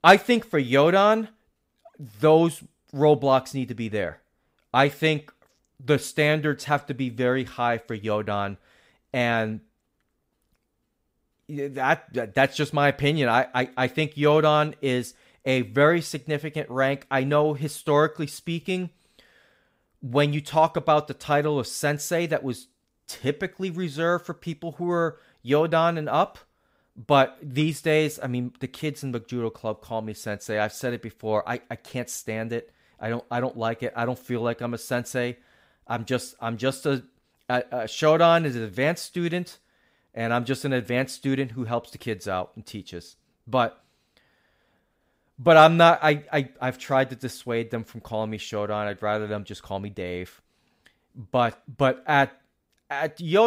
i think for yodan those roadblocks need to be there i think the standards have to be very high for yodan, and that, that that's just my opinion. I, I I think yodan is a very significant rank. I know historically speaking, when you talk about the title of sensei, that was typically reserved for people who were yodan and up. But these days, I mean, the kids in the judo club call me sensei. I've said it before. I I can't stand it. I don't I don't like it. I don't feel like I'm a sensei. I'm just I'm just a, a a Shodan is an advanced student and I'm just an advanced student who helps the kids out and teaches. But but I'm not I I have tried to dissuade them from calling me Shodan. I'd rather them just call me Dave. But but at at